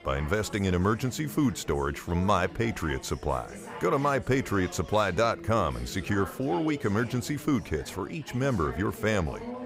by investing in emergency food storage from My Patriot Supply. Go to mypatriotsupply.com and secure four week emergency food kits for each member of your family.